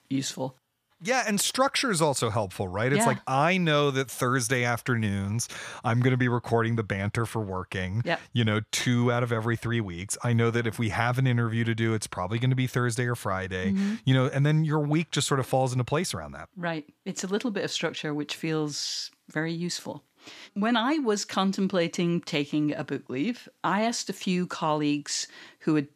useful. Yeah. And structure is also helpful, right? Yeah. It's like, I know that Thursday afternoons, I'm going to be recording the banter for working, yep. you know, two out of every three weeks. I know that if we have an interview to do, it's probably going to be Thursday or Friday, mm-hmm. you know, and then your week just sort of falls into place around that. Right. It's a little bit of structure, which feels very useful. When I was contemplating taking a book leave, I asked a few colleagues who had